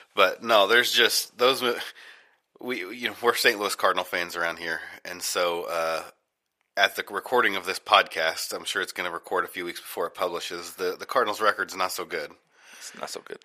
But no there's just those we you know we're St. Louis Cardinal fans around here and so uh at the recording of this podcast I'm sure it's going to record a few weeks before it publishes the the Cardinals records not so good. It's not so